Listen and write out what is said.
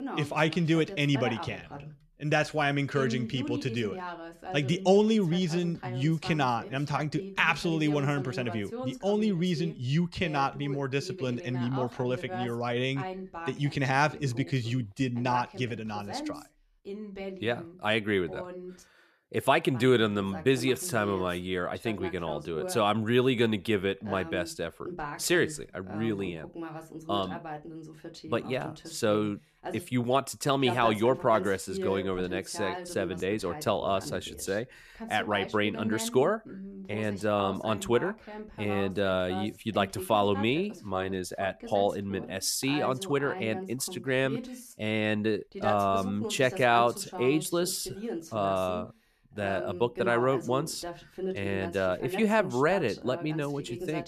if I can do it, anybody can. And that's why I'm encouraging people to do it. Like the only reason you cannot, and I'm talking to absolutely 100% of you, the only reason you cannot be more disciplined and be more prolific in your writing that you can have is because you did not give it an honest try. Yeah, I agree with that. If I can do it in the busiest time of my year, I think we can all do it. So I'm really going to give it my best effort. Seriously, I really am. Um but yeah, so if you want to tell me how your progress is going over the next se- seven days, or tell us, I should say, at Right Brain underscore and um, on Twitter, and uh, you, if you'd like to follow me, mine is at Paul Inman SC on Twitter and Instagram, and um, check out Ageless, uh, that a book that I wrote once. And uh, if you have read it, let me know what you